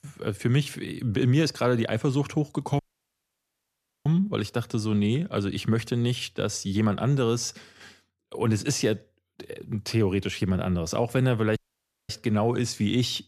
für mich, bei mir ist gerade die Eifersucht hochgekommen, weil ich dachte so, nee, also ich möchte nicht, dass jemand anderes. Und es ist ja theoretisch jemand anderes. Auch wenn er vielleicht genau ist wie ich,